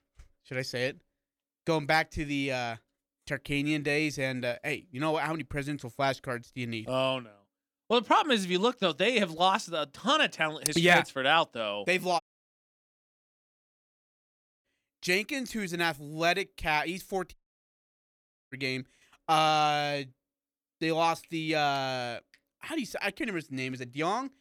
should I say it? Going back to the uh, Tarkanian days? And, uh, hey, you know, how many presidential flashcards do you need? Oh, no. Well, the problem is, if you look though, they have lost a ton of talent. history yeah. out though. They've lost Jenkins, who's an athletic cat. He's fourteen. per game. Uh, they lost the uh, how do you say? I can't remember his name. Is it Deong?